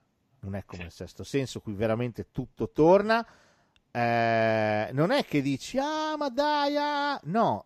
non è come nel sì. sesto se senso, qui veramente tutto torna eh, non è che dici, ah ma dai, ah! no,